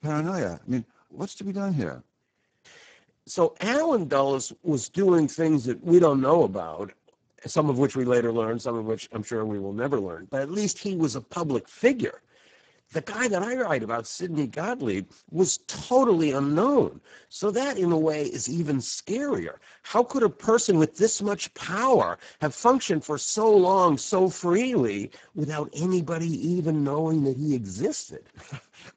paranoia? I mean, what's to be done here? So, Alan Dulles was doing things that we don't know about. Some of which we later learned, some of which I'm sure we will never learn. but at least he was a public figure. The guy that I write about Sidney Godlieb was totally unknown. So that in a way is even scarier. How could a person with this much power have functioned for so long, so freely, without anybody even knowing that he existed?